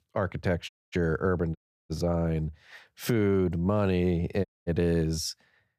architecture, urban design, food, money? It is